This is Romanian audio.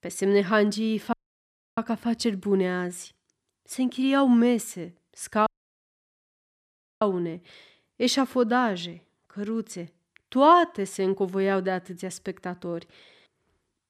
Pe semne hangii fac afaceri bune azi. Se închiriau mese, scaune, Eșafodaje, căruțe, toate se încovoiau de atâția spectatori.